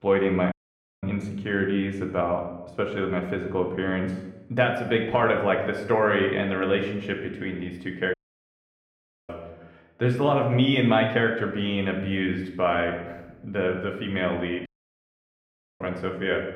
my insecurities about, especially with my physical appearance, that's a big part of like the story and the relationship between these two characters. there's a lot of me and my character being abused by the the female lead girlfriend Sophia.